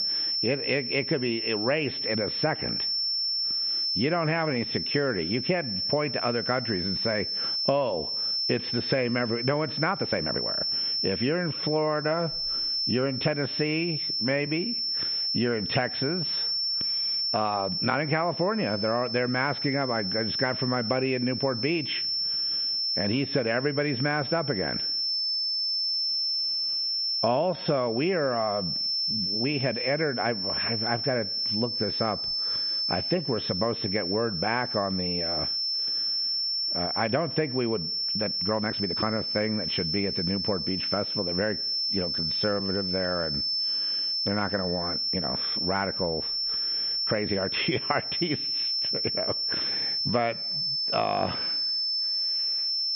it, it, it could be erased in a second. You don't have any security. You can't point to other countries and say, oh, it's the same everywhere. No, it's not the same everywhere. If you're in Florida, you're in Tennessee, maybe you're in Texas, uh, not in California. There are they're masking up. I, I just got from my buddy in Newport Beach and he said everybody's masked up again. Also, we are uh, we had entered. I, I've, I've got to look this up. I think we're supposed to get word back on the. Uh, uh, I don't think we would. That girl next to me—the kind of thing that should be at the Newport Beach Festival—they're very, you know, conservative there, and they're not going to want, you know, radical, crazy art artists. You know, but uh,